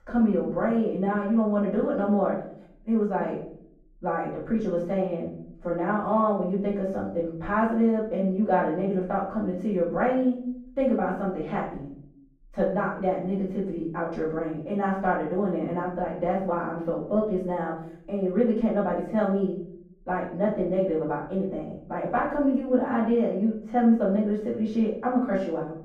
come in your brain and now you don't wanna do it no more. It was like like the preacher was saying, from now on, when you think of something positive and you got a negative thought coming into your brain, think about something happy. To knock that negativity out your brain, and I started doing it, and I feel like that's why I'm so focused now, and really can't nobody tell me like nothing negative about anything. Like if I come to you with an idea and you tell me some negativity shit, I'm gonna curse you out,